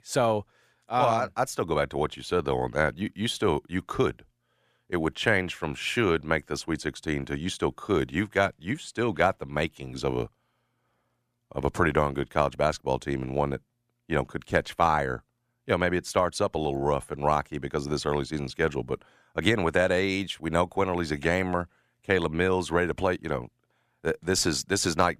So, uh, well, I, I'd still go back to what you said though on that. You you still you could, it would change from should make the Sweet 16 to you still could. You've got you still got the makings of a, of a pretty darn good college basketball team and one that you know could catch fire. Yeah, you know, maybe it starts up a little rough and rocky because of this early season schedule. But again, with that age, we know Quinterly's a gamer. Caleb Mills ready to play. You know, th- this is this is